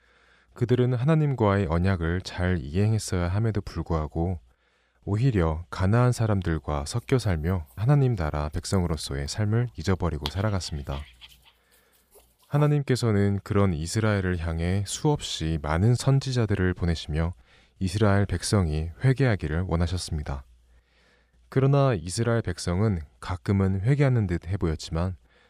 그들은 하나님과의 언약을 잘 이행했어야 함에도 불구하고 오히려 가나안 사람들과 섞여 살며 하나님 나라 백성으로서의 삶을 잊어버리고 살아갔습니다 하나님께서는 그런 이스라엘을 향해 수없이 많은 선지자들을 보내시며 이스라엘 백성이 회개하기를 원하셨습니다. 그러나 이스라엘 백성은 가끔은 회개하는 듯해 보였지만